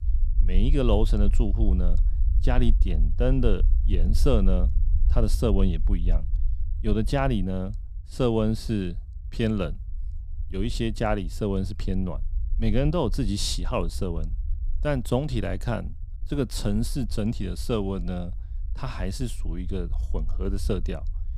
每一个楼层的住户呢，家里点灯的颜色呢，它的色温也不一样。有的家里呢，色温是偏冷；有一些家里色温是偏暖。每个人都有自己喜好的色温，但总体来看。这个城市整体的色温呢，它还是属于一个混合的色调，